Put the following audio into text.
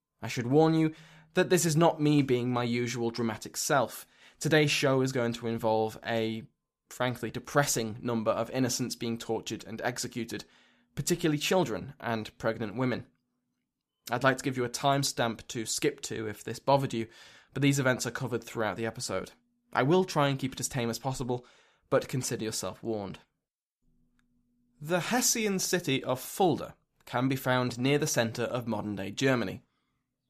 I should warn you that this is not me being my usual dramatic self. Today's show is going to involve a frankly depressing number of innocents being tortured and executed, particularly children and pregnant women. I'd like to give you a timestamp to skip to if this bothered you, but these events are covered throughout the episode. I will try and keep it as tame as possible, but consider yourself warned. The Hessian city of Fulda can be found near the center of modern day Germany.